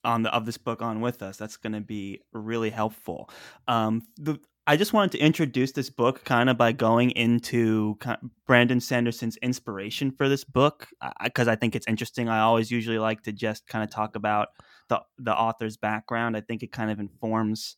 On the, of this book on with us. That's going to be really helpful. Um, the, I just wanted to introduce this book kind of by going into kind of Brandon Sanderson's inspiration for this book because I, I think it's interesting. I always usually like to just kind of talk about the the author's background. I think it kind of informs